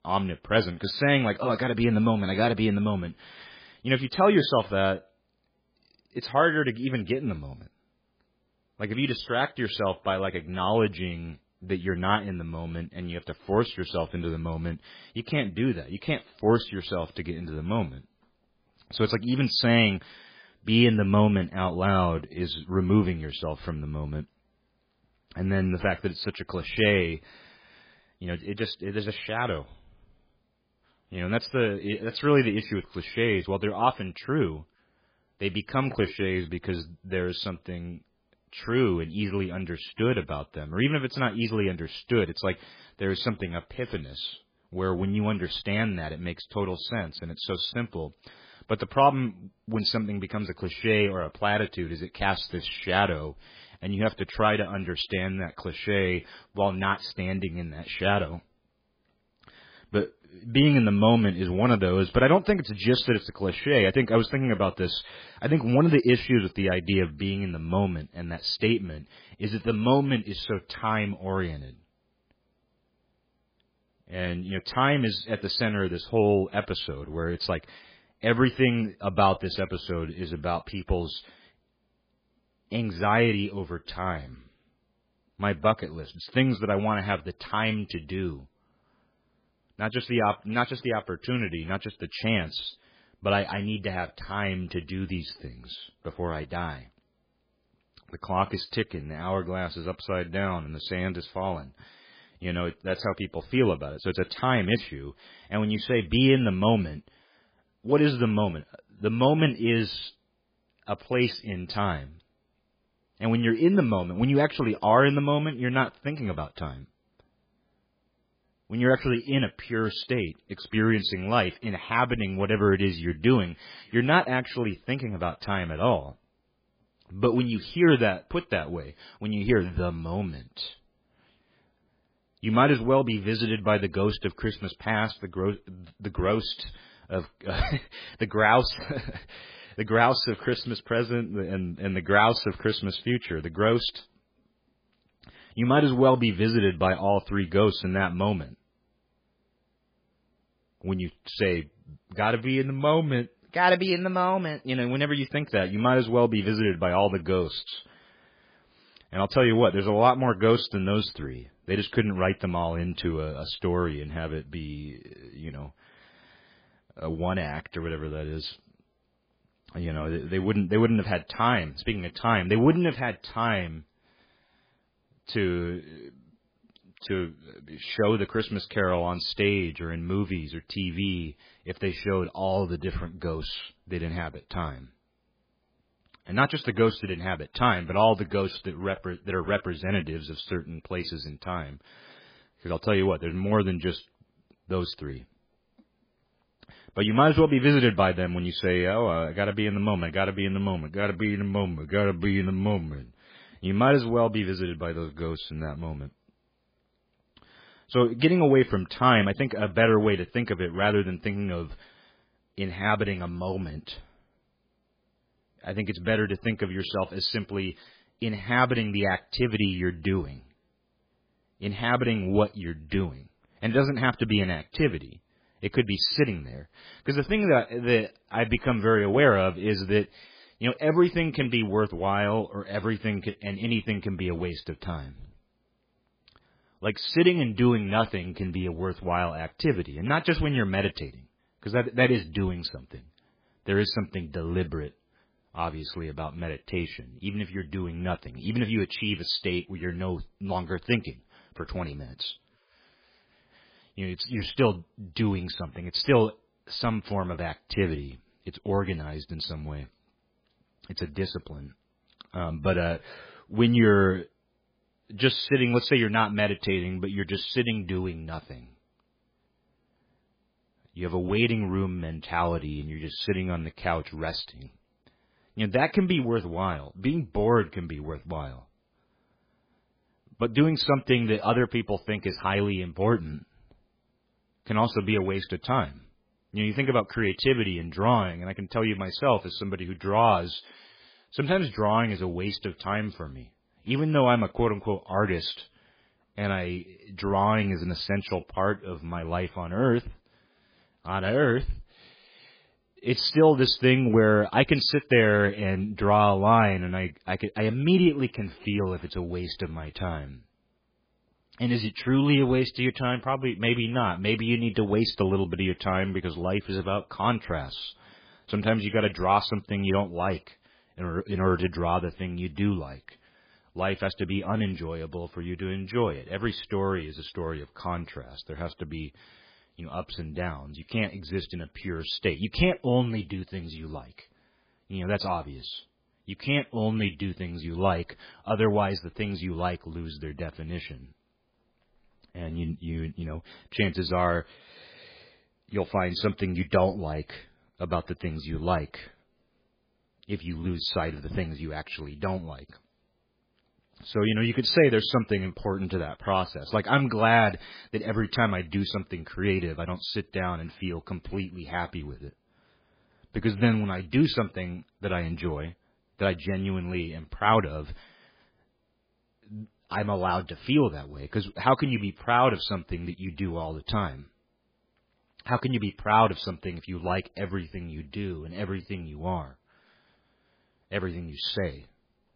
omnipresent cuz saying like oh i got to be in the moment i got to be in the moment you know if you tell yourself that it's harder to even get in the moment like if you distract yourself by like acknowledging that you're not in the moment and you have to force yourself into the moment you can't do that you can't force yourself to get into the moment so it's like even saying be in the moment out loud is removing yourself from the moment and then the fact that it's such a cliche you know it just it, there's a shadow you know and that's the it, that's really the issue with clichés while they're often true they become clichés because there is something True and easily understood about them, or even if it's not easily understood, it's like there is something epiphanous where when you understand that it makes total sense and it's so simple. But the problem when something becomes a cliche or a platitude is it casts this shadow, and you have to try to understand that cliche while not standing in that shadow. Being in the moment is one of those, but I don't think it's just that it's a cliche. I think I was thinking about this. I think one of the issues with the idea of being in the moment and that statement is that the moment is so time oriented. And, you know, time is at the center of this whole episode where it's like everything about this episode is about people's anxiety over time. My bucket list, it's things that I want to have the time to do. Not just, the op- not just the opportunity not just the chance but I, I need to have time to do these things before i die the clock is ticking the hourglass is upside down and the sand is fallen. you know that's how people feel about it so it's a time issue and when you say be in the moment what is the moment the moment is a place in time and when you're in the moment when you actually are in the moment you're not thinking about time when you're actually in a pure state experiencing life inhabiting whatever it is you're doing you're not actually thinking about time at all but when you hear that put that way when you hear the moment you might as well be visited by the ghost of christmas past the gross the grost of uh, the grouse the grouse of christmas present and and the grouse of christmas future the grost you might as well be visited by all three ghosts in that moment. When you say "got to be in the moment," "got to be in the moment," you know, whenever you think that, you might as well be visited by all the ghosts. And I'll tell you what: there's a lot more ghosts than those three. They just couldn't write them all into a, a story and have it be, you know, a one act or whatever that is. You know, they, they wouldn't they wouldn't have had time. Speaking of time, they wouldn't have had time to to show the christmas carol on stage or in movies or tv if they showed all the different ghosts that inhabit time and not just the ghosts that inhabit time but all the ghosts that, repre- that are representatives of certain places in time because i'll tell you what there's more than just those three but you might as well be visited by them when you say oh i gotta be in the moment i gotta be in the moment gotta be in the moment gotta be in the moment you might as well be visited by those ghosts in that moment so getting away from time i think a better way to think of it rather than thinking of inhabiting a moment i think it's better to think of yourself as simply inhabiting the activity you're doing inhabiting what you're doing and it doesn't have to be an activity it could be sitting there because the thing that i that i become very aware of is that you know everything can be worthwhile or everything can, and anything can be a waste of time like sitting and doing nothing can be a worthwhile activity and not just when you're meditating because that, that is doing something there is something deliberate obviously about meditation even if you're doing nothing even if you achieve a state where you're no longer thinking for 20 minutes you know it's, you're still doing something it's still some form of activity it's organized in some way it's a discipline. Um, but uh, when you're just sitting, let's say you're not meditating, but you're just sitting doing nothing. You have a waiting room mentality and you're just sitting on the couch resting. You know, that can be worthwhile. Being bored can be worthwhile. But doing something that other people think is highly important can also be a waste of time. You, know, you think about creativity and drawing and i can tell you myself as somebody who draws sometimes drawing is a waste of time for me even though i'm a quote unquote artist and i drawing is an essential part of my life on earth on earth it's still this thing where i can sit there and draw a line and i, I, could, I immediately can feel if it's a waste of my time and is it truly a waste of your time? Probably, maybe not. Maybe you need to waste a little bit of your time because life is about contrasts. Sometimes you got to draw something you don't like in, or, in order to draw the thing you do like. Life has to be unenjoyable for you to enjoy it. Every story is a story of contrast. There has to be, you know, ups and downs. You can't exist in a pure state. You can't only do things you like. You know that's obvious. You can't only do things you like. Otherwise, the things you like lose their definition. And you you you know chances are you'll find something you don't like about the things you like if you lose sight of the things you actually don't like. So you know, you could say there's something important to that process. Like I'm glad that every time I do something creative, I don't sit down and feel completely happy with it. because then when I do something that I enjoy, that I genuinely am proud of, I'm allowed to feel that way cuz how can you be proud of something that you do all the time? How can you be proud of something if you like everything you do and everything you are? Everything you say.